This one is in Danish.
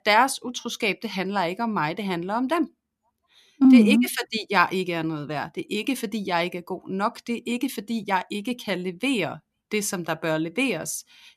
deres utroskab det handler ikke om mig, det handler om dem. Mm-hmm. Det er ikke fordi jeg ikke er noget værd, det er ikke fordi jeg ikke er god nok, det er ikke fordi jeg ikke kan levere det som der bør leveres,